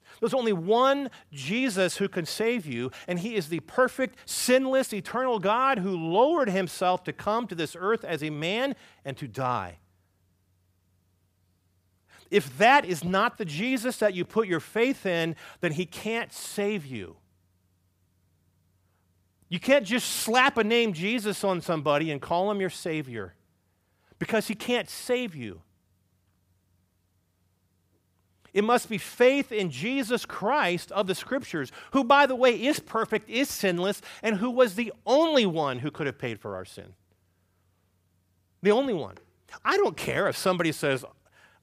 There's only one Jesus who can save you, and he is the perfect, sinless, eternal God who lowered himself to come to this earth as a man and to die. If that is not the Jesus that you put your faith in, then he can't save you. You can't just slap a name Jesus on somebody and call him your Savior because he can't save you. It must be faith in Jesus Christ of the Scriptures, who, by the way, is perfect, is sinless, and who was the only one who could have paid for our sin. The only one. I don't care if somebody says,